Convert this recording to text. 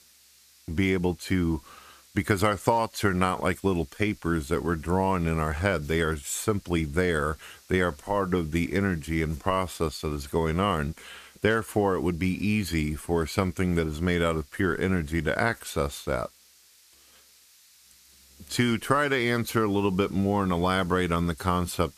be able to because our thoughts are not like little papers that were drawn in our head they are simply there they are part of the energy and process that is going on therefore it would be easy for something that is made out of pure energy to access that To try to answer a little bit more and elaborate on the concept